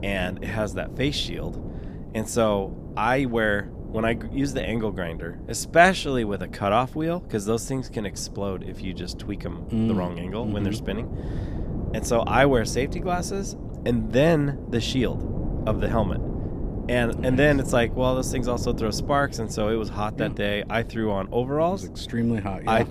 and it has that face shield, and so. I wear when I use the angle grinder, especially with a cutoff wheel, because those things can explode if you just tweak them mm-hmm. the wrong angle mm-hmm. when they're spinning. And so I wear safety glasses and then the shield of the helmet. And nice. and then it's like, well, those things also throw sparks. And so it was hot that yeah. day. I threw on overalls. It was extremely hot. Yeah. I